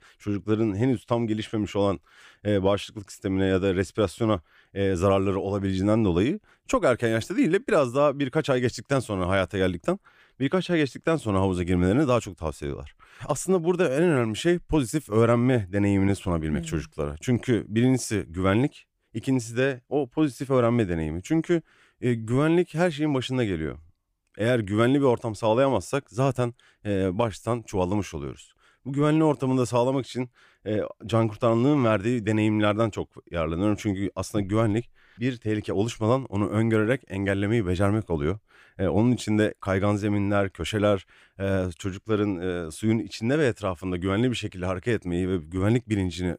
çocukların henüz tam gelişmemiş olan e, bağışıklık sistemine ya da respirasyona e, zararları olabileceğinden dolayı çok erken yaşta değil de biraz daha birkaç ay geçtikten sonra hayata geldikten birkaç ay geçtikten sonra havuza girmelerini daha çok tavsiye ediyorlar. Aslında burada en önemli şey pozitif öğrenme deneyimini sunabilmek evet. çocuklara. Çünkü birincisi güvenlik ikincisi de o pozitif öğrenme deneyimi. Çünkü e, güvenlik her şeyin başında geliyor. Eğer güvenli bir ortam sağlayamazsak zaten baştan çuvallamış oluyoruz. ...bu güvenli ortamını sağlamak için... E, ...can kurtarılımın verdiği deneyimlerden çok... yararlanıyorum Çünkü aslında güvenlik... ...bir tehlike oluşmadan onu öngörerek... ...engellemeyi becermek oluyor. E, onun için de kaygan zeminler, köşeler... E, ...çocukların e, suyun içinde... ...ve etrafında güvenli bir şekilde hareket etmeyi... ...ve güvenlik bilincini